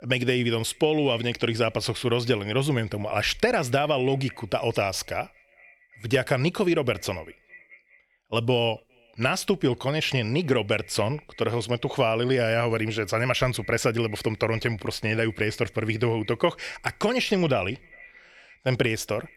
McDavidom spolu a v niektorých zápasoch sú rozdelení. Rozumiem tomu. Ale až teraz dáva logiku tá otázka vďaka Nikovi Robertsonovi. Lebo nastúpil konečne Nick Robertson, ktorého sme tu chválili a ja hovorím, že sa nemá šancu presadiť, lebo v tom toronte mu proste nedajú priestor v prvých dvoch útokoch. A konečne mu dali ten priestor